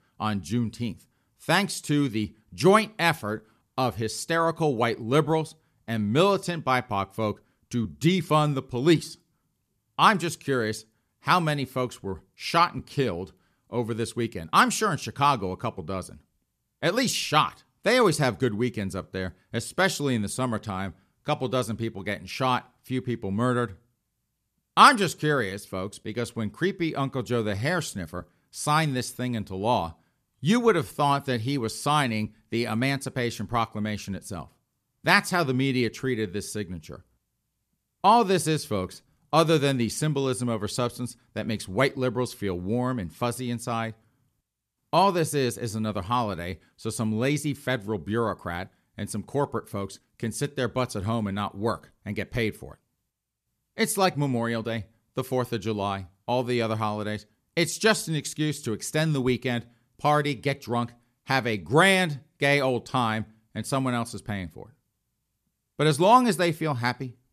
on Juneteenth, thanks to the joint effort of hysterical white liberals and militant BIPOC folk to defund the police. I'm just curious how many folks were shot and killed over this weekend. I'm sure in Chicago, a couple dozen, at least shot. They always have good weekends up there, especially in the summertime. A couple dozen people getting shot, few people murdered. I'm just curious, folks, because when creepy Uncle Joe the Hair Sniffer signed this thing into law, you would have thought that he was signing the Emancipation Proclamation itself. That's how the media treated this signature. All this is, folks, other than the symbolism over substance that makes white liberals feel warm and fuzzy inside. All this is is another holiday, so some lazy federal bureaucrat and some corporate folks can sit their butts at home and not work and get paid for it. It's like Memorial Day, the 4th of July, all the other holidays. It's just an excuse to extend the weekend, party, get drunk, have a grand, gay old time, and someone else is paying for it. But as long as they feel happy,